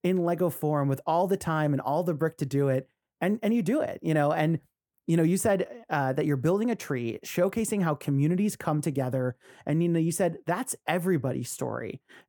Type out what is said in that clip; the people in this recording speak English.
in Lego form, with all the time and all the brick to do it, and and you do it, you know. And you know, you said uh, that you're building a tree, showcasing how communities come together. And you know, you said that's everybody's story.